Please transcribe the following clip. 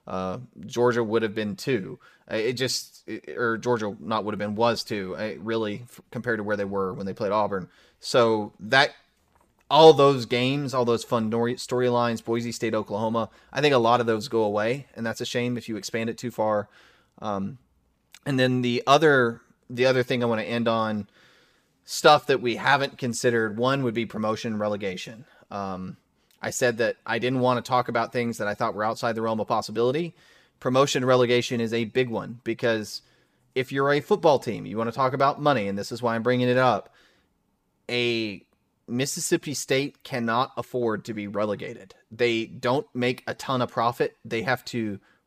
Uh, Georgia would have been two. It just or Georgia not would have been was two really compared to where they were when they played Auburn. So that all those games, all those fun storylines, Boise State, Oklahoma, I think a lot of those go away, and that's a shame if you expand it too far. Um, and then the other the other thing I want to end on, stuff that we haven't considered, one would be promotion and relegation. Um I said that I didn't want to talk about things that I thought were outside the realm of possibility. Promotion and relegation is a big one because if you're a football team, you want to talk about money, and this is why I'm bringing it up, a Mississippi State cannot afford to be relegated. They don't make a ton of profit. They have to